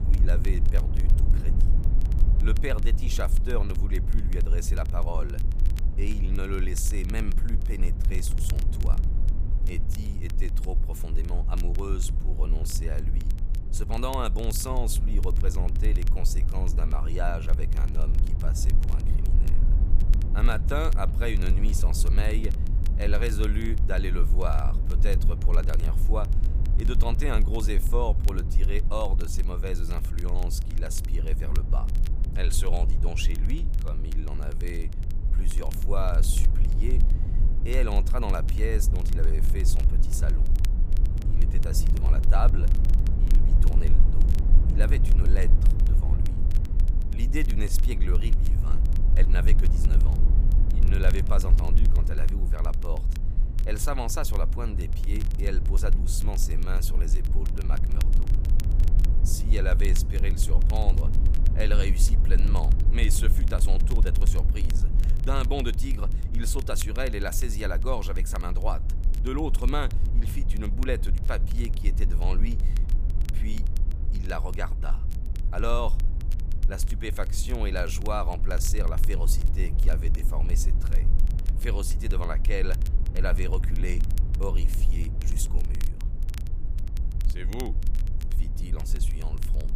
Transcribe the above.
où il avait perdu tout crédit. Le père Detichafter ne voulait plus lui adresser la parole et il ne le laissait même plus pénétrer sous son toit était trop profondément amoureuse pour renoncer à lui. Cependant un bon sens lui représentait les conséquences d'un mariage avec un homme qui passait pour un criminel. Un matin, après une nuit sans sommeil, elle résolut d'aller le voir, peut-être pour la dernière fois, et de tenter un gros effort pour le tirer hors de ces mauvaises influences qui l'aspiraient vers le bas. Elle se rendit donc chez lui, comme il l'en avait plusieurs fois supplié, et elle entra dans la pièce dont il avait fait son petit salon. Il était assis devant la table, il lui tournait le dos. Il avait une lettre devant lui. L'idée d'une espièglerie lui vint. Elle n'avait que dix-neuf ans. Il ne l'avait pas entendue quand elle avait ouvert la porte. Elle s'avança sur la pointe des pieds, et elle posa doucement ses mains sur les épaules de Mac Murdo. Si elle avait espéré le surprendre. Elle réussit pleinement, mais ce fut à son tour d'être surprise. D'un bond de tigre, il sauta sur elle et la saisit à la gorge avec sa main droite. De l'autre main, il fit une boulette du papier qui était devant lui puis il la regarda. Alors, la stupéfaction et la joie remplacèrent la férocité qui avait déformé ses traits, férocité devant laquelle elle avait reculé horrifiée jusqu'au mur. C'est vous, fit il en s'essuyant le front.